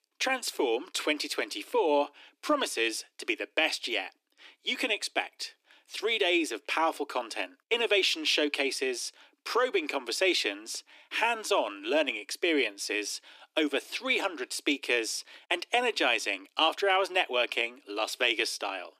Transform 2024 promises to be the best yet. You can expect three days of powerful content innovation showcases probing conversations hands-on learning experiences over 300 speakers and energizing after-hours networking las vegas style